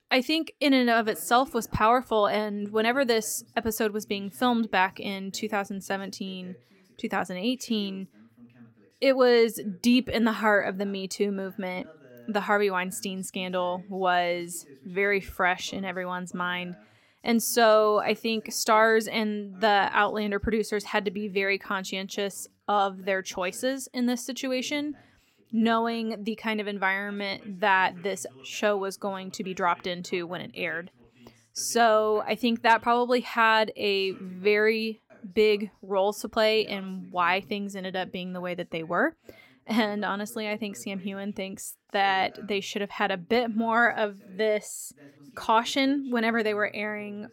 I think in and of itself was powerful. And whenever this episode was being filmed back in 2017, 2018, it was deep in the heart of the Me Too movement. The Harvey Weinstein scandal was very fresh in everyone's mind. And so I think Stars and the Outlander producers had to be very conscientious of their choices in this situation, knowing the kind of environment that this show was going to be dropped into when it aired. So I think that probably had a very big role to play in why things ended up being the way that they were. And honestly, I think Sam Hewen thinks that they should have had a bit more of this caution whenever they were airing